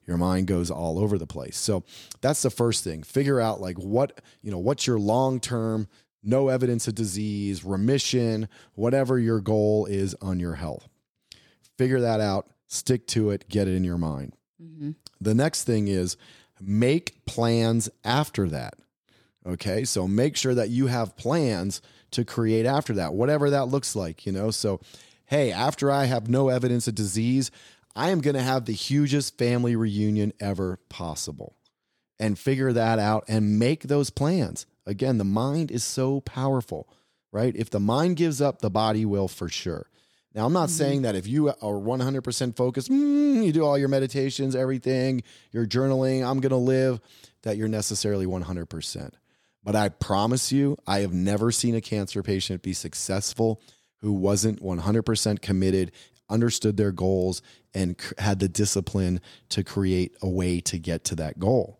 Your mind goes all over the place. So that's the first thing. Figure out like what, you know, what's your long term, no evidence of disease, remission, whatever your goal is on your health. Figure that out, stick to it, get it in your mind. Mm -hmm. The next thing is make plans after that. Okay. So make sure that you have plans to create after that, whatever that looks like, you know. So, hey, after I have no evidence of disease, I am going to have the hugest family reunion ever possible and figure that out and make those plans. Again, the mind is so powerful, right? If the mind gives up, the body will for sure. Now, I'm not mm-hmm. saying that if you are 100% focused, mm, you do all your meditations, everything, your journaling, I'm going to live that you're necessarily 100%. But I promise you, I have never seen a cancer patient be successful who wasn't 100% committed understood their goals and had the discipline to create a way to get to that goal. Yeah.